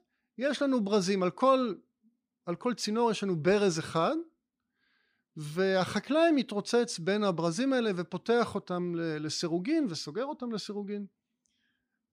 יש לנו ברזים על כל, על כל צינור יש לנו ברז אחד והחקלאי מתרוצץ בין הברזים האלה ופותח אותם לסירוגין וסוגר אותם לסירוגין